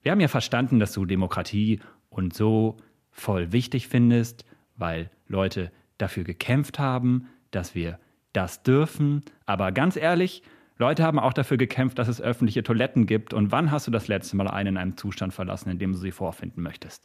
Wir haben ja verstanden, dass du Demokratie und so voll wichtig findest, weil Leute dafür gekämpft haben, dass wir das dürfen. Aber ganz ehrlich, Leute haben auch dafür gekämpft, dass es öffentliche Toiletten gibt. Und wann hast du das letzte Mal einen in einem Zustand verlassen, in dem du sie vorfinden möchtest?